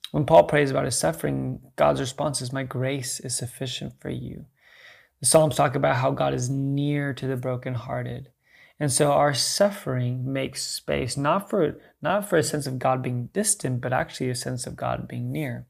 When Paul prays about his suffering, God's response is my grace is sufficient for you. The Psalms talk about how God is near to the brokenhearted. And so our suffering makes space, not for not for a sense of God being distant, but actually a sense of God being near.